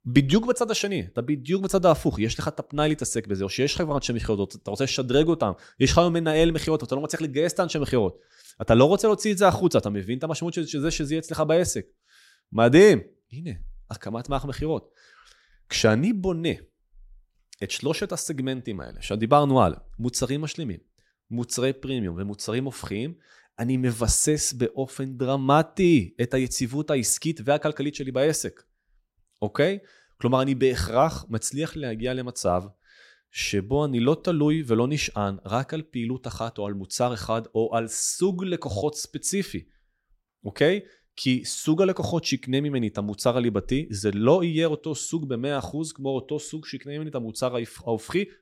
בדיוק בצד השני, אתה בדיוק בצד ההפוך, יש לך את הפנאי להתעסק בזה, או שיש לך כבר אנשי מכירות, או שאתה רוצה לשדרג אותם, יש לך מנהל מכירות, אתה לא מצליח לגייס את לאנשי מכירות, אתה לא רוצה להוציא את זה החוצה, אתה מבין את המשמעות של שזה יהיה אצלך בעסק. מדהים הנה, הקמת מערך כשאני בונה את שלושת הסגמנטים האלה שדיברנו על, מוצרים משלימים, מוצרי פרימיום ומוצרים הופכים, אני מבסס באופן דרמטי את היציבות העסקית והכלכלית שלי בעסק, אוקיי? כלומר, אני בהכרח מצליח להגיע למצב שבו אני לא תלוי ולא נשען רק על פעילות אחת או על מוצר אחד או על סוג לקוחות ספציפי, אוקיי? כי סוג הלקוחות שיקנה ממני את המוצר הליבתי, זה לא יהיה אותו סוג ב-100% כמו אותו סוג שיקנה ממני את המוצר ההופכי